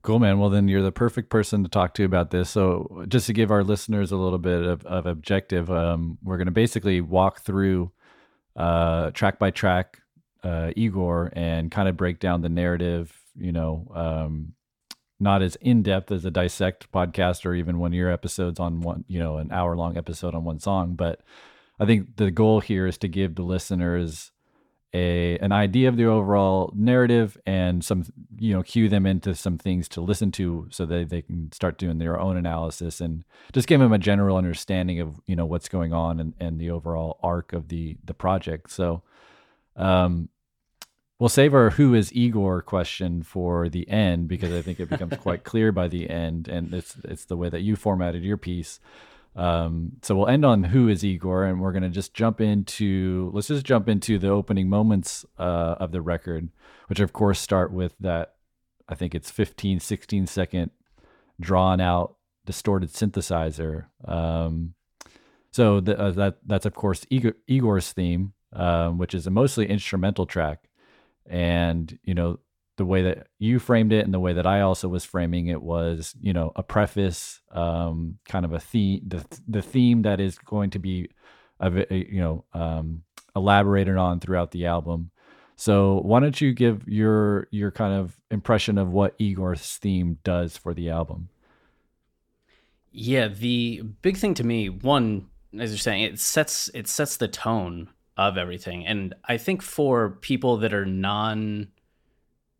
Cool man. Well then you're the perfect person to talk to about this. So just to give our listeners a little bit of of objective, um, we're gonna basically walk through uh track by track uh Igor and kind of break down the narrative, you know, um, not as in depth as a dissect podcast or even one of your episodes on one, you know, an hour long episode on one song. But I think the goal here is to give the listeners a, an idea of the overall narrative and some you know cue them into some things to listen to so that they can start doing their own analysis and just give them a general understanding of you know what's going on and, and the overall arc of the the project. So um we'll save our who is Igor question for the end because I think it becomes quite clear by the end and it's it's the way that you formatted your piece um so we'll end on who is igor and we're gonna just jump into let's just jump into the opening moments uh of the record which of course start with that i think it's 15 16 second drawn out distorted synthesizer um so th- uh, that that's of course igor, igor's theme um uh, which is a mostly instrumental track and you know the way that you framed it and the way that i also was framing it was you know a preface um, kind of a theme the, the theme that is going to be a, a, you know um, elaborated on throughout the album so why don't you give your your kind of impression of what igor's theme does for the album yeah the big thing to me one as you're saying it sets it sets the tone of everything and i think for people that are non